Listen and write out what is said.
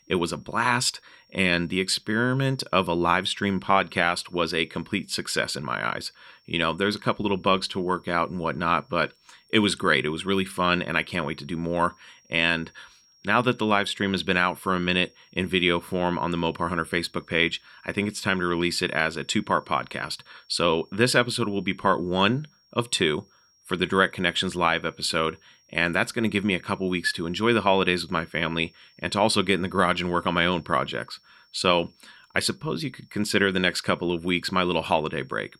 it was a blast and the experiment of a live stream podcast was a complete success in my eyes you know there's a couple little bugs to work out and whatnot but it was great it was really fun and i can't wait to do more and now that the live stream has been out for a minute in video form on the Mopar Hunter Facebook page, I think it's time to release it as a two-part podcast. So this episode will be part one of two for the Direct Connections live episode, and that's going to give me a couple weeks to enjoy the holidays with my family and to also get in the garage and work on my own projects. So I suppose you could consider the next couple of weeks my little holiday break,